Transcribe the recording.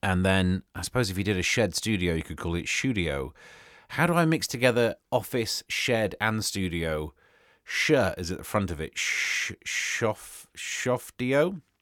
And then I suppose if you did a shed studio, you could call it studio. How do I mix together office, shed, and studio? Sh is at the front of it. shofdio